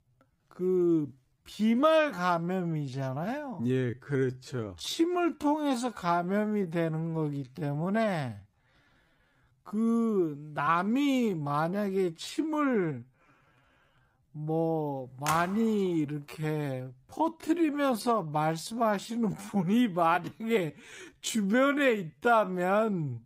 그 비말 감염이잖아요. 예, 네, 그렇죠. 침을 통해서 감염이 되는 거기 때문에 그 남이 만약에 침을 뭐 많이 이렇게 퍼트리면서 말씀하시는 분이 만약에 주변에 있다면